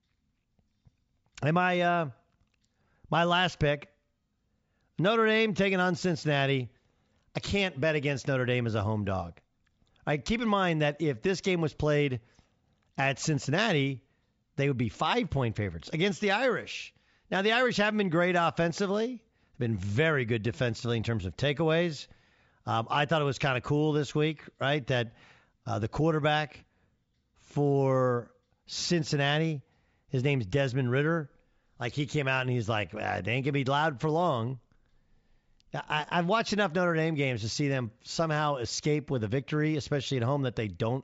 and my, uh, my last pick notre dame taking on cincinnati i can't bet against notre dame as a home dog i keep in mind that if this game was played at cincinnati they would be five point favorites against the Irish. Now, the Irish haven't been great offensively, they've been very good defensively in terms of takeaways. Um, I thought it was kind of cool this week, right? That uh, the quarterback for Cincinnati, his name's Desmond Ritter, like he came out and he's like, well, they ain't going to be loud for long. I, I've watched enough Notre Dame games to see them somehow escape with a victory, especially at home, that they